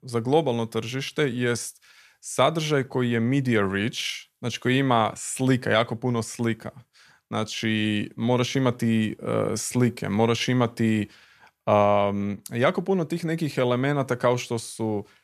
za globalno tržište jest sadržaj koji je media rich, znači koji ima slika, jako puno slika. Znači, moraš imati uh, slike, moraš imati um, jako puno tih nekih elemenata kao što su